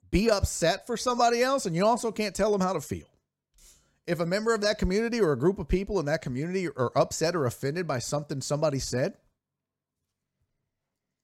be upset for somebody else and you also can't tell them how to feel if a member of that community or a group of people in that community are upset or offended by something somebody said